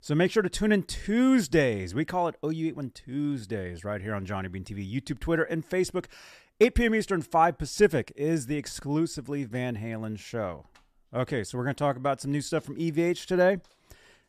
So, make sure to tune in Tuesdays. We call it OU81 Tuesdays right here on Johnny Bean TV, YouTube, Twitter, and Facebook. 8 p.m. Eastern, 5 Pacific is the exclusively Van Halen show. Okay, so we're going to talk about some new stuff from EVH today.